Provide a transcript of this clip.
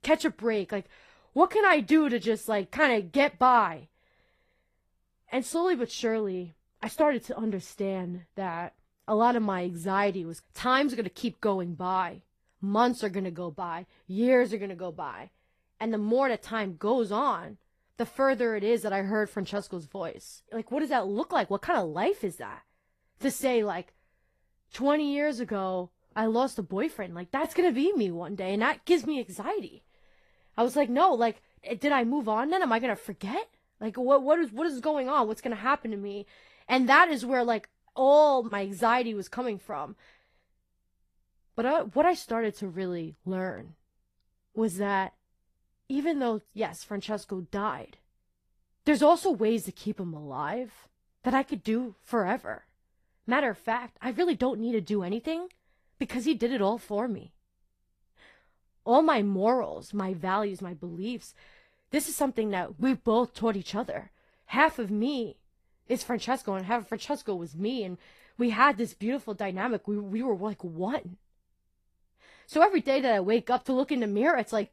catch a break? Like, what can I do to just like kind of get by?" And slowly but surely, I started to understand that a lot of my anxiety was time's gonna keep going by. Months are gonna go by, years are gonna go by. And the more that time goes on, the further it is that I heard Francesco's voice. Like, what does that look like? What kind of life is that? To say like twenty years ago I lost a boyfriend, like that's gonna be me one day and that gives me anxiety. I was like, No, like did I move on then? Am I gonna forget? Like what what is what is going on? What's gonna happen to me? And that is where like all my anxiety was coming from. But I, what I started to really learn was that even though, yes, Francesco died, there's also ways to keep him alive that I could do forever. Matter of fact, I really don't need to do anything because he did it all for me. All my morals, my values, my beliefs this is something that we both taught each other. Half of me is Francesco and have Francesco was me and we had this beautiful dynamic we, we were like one. So every day that I wake up to look in the mirror it's like